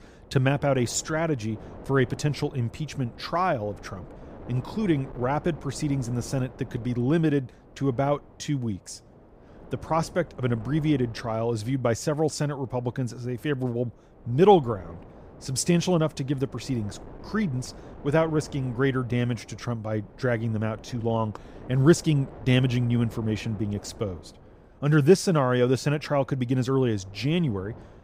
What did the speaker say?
to map out a strategy for a potential impeachment trial of Trump. Including rapid proceedings in the Senate that could be limited to about two weeks. The prospect of an abbreviated trial is viewed by several Senate Republicans as a favorable middle ground, substantial enough to give the proceedings credence without risking greater damage to Trump by dragging them out too long and risking damaging new information being exposed. Under this scenario, the Senate trial could begin as early as January